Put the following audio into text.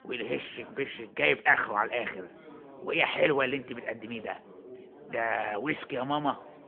والهشك بشك جايب اخره على الاخر ويا حلوه اللي انت بتقدميه ده ده ويسكي يا ماما